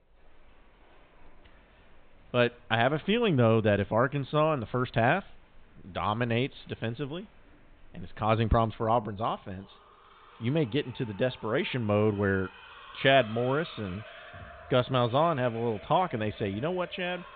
But I have a feeling though that if Arkansas in the first half dominates defensively and is causing problems for Auburn's offense, you may get into the desperation mode where Chad Morris and Gus Malzahn have a little talk and they say, "You know what, Chad?